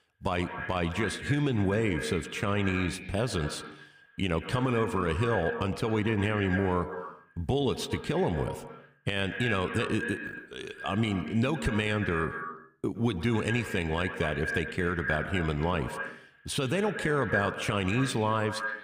by by just human waves of Chinese peasants, you know, coming over a hill until we didn't have any more bullets to kill them with. And you know, th- th- I mean, no commander. Would do anything like that if they cared about human life. So they don't care about Chinese lives